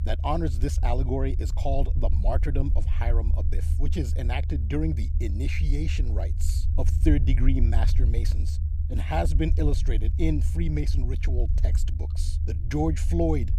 that honors this allegory is called the Martyrdom of Hiram Abiff, which is enacted during the initiation rites of third-degree master masons and has been illustrated in Freemason ritual textbooks. The George Floyd